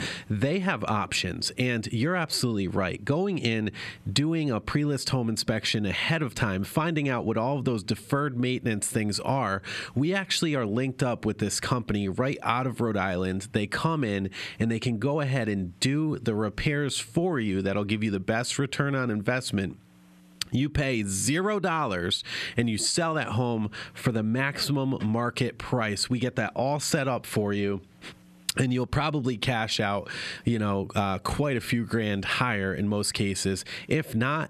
They have options, and you're absolutely right. Going in, doing a pre-list home inspection ahead of time, finding out what all of those deferred maintenance things are. We actually are linked up with this company right out of Rhode Island. They come in and they can go ahead and do the repairs for you that'll give you the best return on investment. You pay zero dollars and you sell that home for the maximum market price we get that all set up for you and you'll probably cash out you know uh, quite a few grand higher in most cases if not